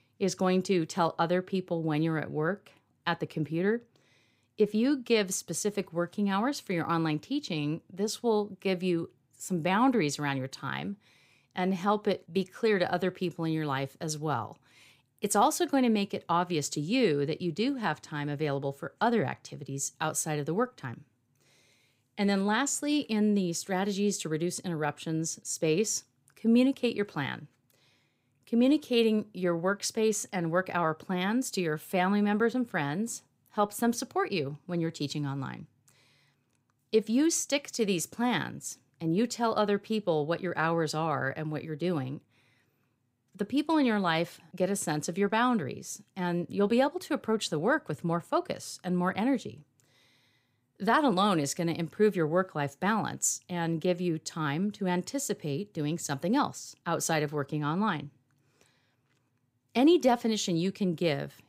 is going to tell other people when you're at work at the computer, if you give specific working hours for your online teaching, this will give you some boundaries around your time and help it be clear to other people in your life as well. It's also going to make it obvious to you that you do have time available for other activities outside of the work time. And then, lastly, in the strategies to reduce interruptions space, communicate your plan. Communicating your workspace and work hour plans to your family members and friends helps them support you when you're teaching online. If you stick to these plans and you tell other people what your hours are and what you're doing, the people in your life get a sense of your boundaries and you'll be able to approach the work with more focus and more energy. That alone is going to improve your work life balance and give you time to anticipate doing something else outside of working online. Any definition you can give